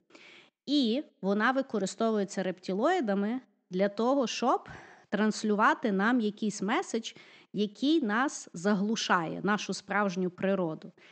І вона використовується рептилоїдами для того, щоб транслювати нам якийсь меседж. Який нас заглушає, нашу справжню природу.